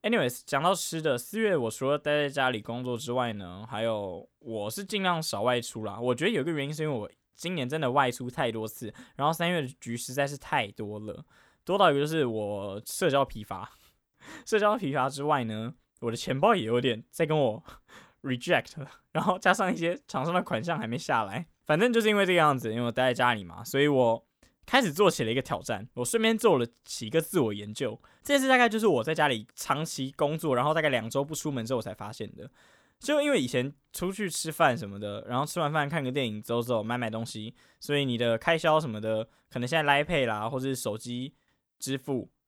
Anyways，讲到吃的，四月我除了待在家里工作之外呢，还有我是尽量少外出啦。我觉得有个原因是因为我今年真的外出太多次，然后三月的局实在是太多了，多到一个就是我社交疲乏，社交疲乏之外呢，我的钱包也有点在跟我 reject，了然后加上一些厂商的款项还没下来。反正就是因为这个样子，因为我待在家里嘛，所以我开始做起了一个挑战。我顺便做了几个自我研究，这次大概就是我在家里长期工作，然后大概两周不出门之后，才发现的。就因为以前出去吃饭什么的，然后吃完饭看个电影之后，买买东西，所以你的开销什么的，可能现在拉配啦，或者手机支付